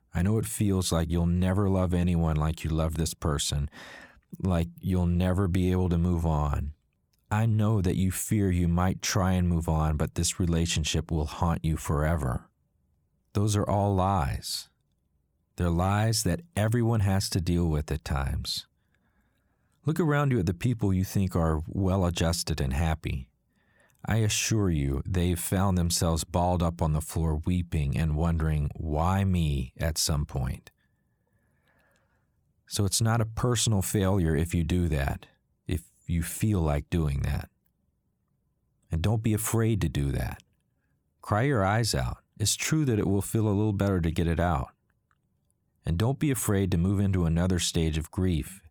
I know it feels like you'll never love anyone like you love this person, like you'll never be able to move on. I know that you fear you might try and move on, but this relationship will haunt you forever. Those are all lies. They're lies that everyone has to deal with at times. Look around you at the people you think are well adjusted and happy. I assure you, they've found themselves balled up on the floor weeping and wondering why me at some point. So it's not a personal failure if you do that, if you feel like doing that. And don't be afraid to do that. Cry your eyes out. It's true that it will feel a little better to get it out. And don't be afraid to move into another stage of grief.